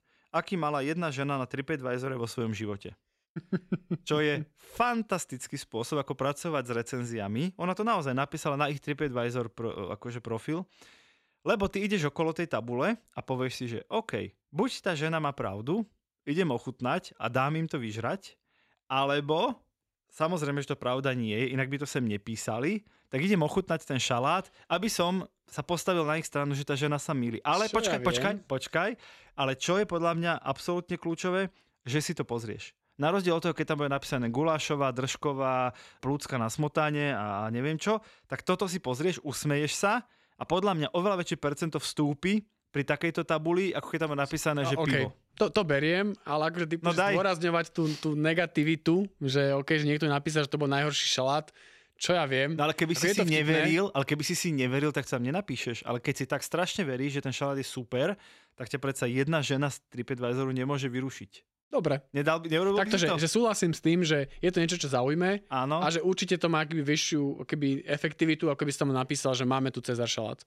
aký mala jedna žena na TripAdvisore vo svojom živote. Čo je fantastický spôsob, ako pracovať s recenziami. Ona to naozaj napísala na ich TripAdvisor pro, akože profil. Lebo ty ideš okolo tej tabule a povieš si, že OK, buď tá žena má pravdu, idem ochutnať a dám im to vyžrať, alebo, samozrejme, že to pravda nie je, inak by to sem nepísali, tak idem ochutnať ten šalát, aby som sa postavil na ich stranu, že tá žena sa milí. Ale čo počkaj, ja počkaj, viem? počkaj. Ale čo je podľa mňa absolútne kľúčové, že si to pozrieš. Na rozdiel od toho, keď tam bude napísané gulášová, držková, plúcka na smotane a neviem čo, tak toto si pozrieš, usmeješ sa... A podľa mňa oveľa väčšie percento vstúpi pri takejto tabuli, ako keď tam je napísané, no, že okay. pivo. To, to beriem, ale akže ty no pôjdeš zvorazňovať tú, tú negativitu, že okej, okay, niekto napíše, napísal, že to bol najhorší šalát, čo ja viem. No ale keby ale si si vtipné. neveril, ale keby si si neveril, tak sa nenapíšeš. Ale keď si tak strašne veríš, že ten šalát je super, tak ťa predsa jedna žena z Advisoru nemôže vyrušiť. Dobre. Takže súhlasím s tým, že je to niečo, čo zaujme Áno. a že určite to má ak vyššiu akoby efektivitu, ako by som napísal, že máme tu Cezar